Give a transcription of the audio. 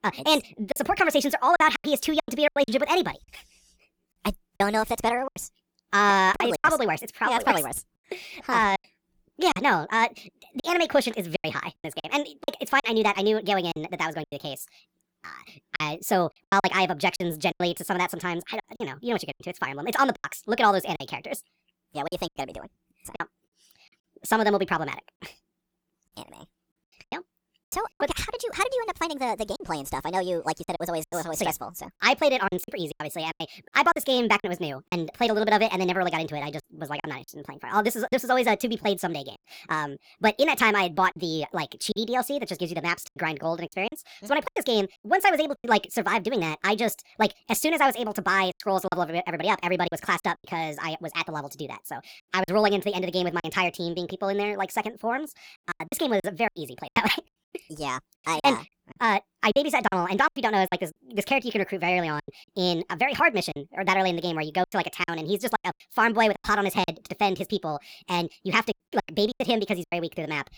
Uh, and the support conversations are all about how he is too young to be in a relationship with anybody. I don't know if that's better or worse. Uh, probably, it's worse. probably worse. It's probably yeah, it's worse. Yeah, probably worse. huh. uh, yeah, no. Uh, the anime quotient is very high in this game, and like it's fine. I knew that. I knew going in that that was going to be the case. Uh I so while like I have objections generally to some of that. Sometimes I don't, you know, you know what you're getting into. It's Fire Emblem. It's on the box. Look at all those anime characters. Yeah. What do you think you're going to be doing? So. Yeah. Some of them will be problematic. Anime. yep. Yeah. So okay, but, how did you how did you end up finding the the gameplay and stuff? I know you like you said it was always it was always so stressful. Yeah. So I played it on super easy, obviously, and I I bought this game back when it was new and played a little bit of it, and then never really got into it. I just was like, I'm not interested in playing for. Oh, this is this was always a to be played someday game. Um, but in that time, I had bought the like cheaty DLC that just gives you the maps to grind gold and experience. Mm-hmm. So when I played this game, once I was able to like survive doing that, I just like as as soon as I was able to buy scrolls to level everybody up, everybody was classed up because I was at the level to do that. So I was rolling into the end of the game with my entire team being people in their like second forms. Uh, this game was very easy played that way. yeah, I uh, yeah. uh I babysat Donald. And Donald, if you don't know, is like this this character you can recruit very early on in a very hard mission or that early in the game where you go to like a town and he's just like a farm boy with a pot on his head to defend his people and you have to like babysit him because he's very weak through the map